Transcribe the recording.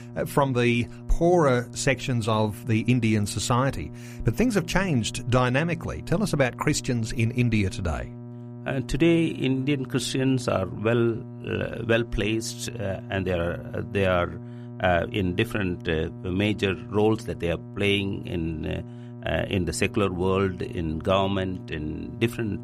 uh, from the poorer sections of the Indian society, but things have changed dynamically. Tell us about Christians in India today. Uh, today, Indian Christians are well, uh, well placed, uh, and they are they are. Uh, in different uh, major roles that they are playing in uh, uh, in the secular world, in government, in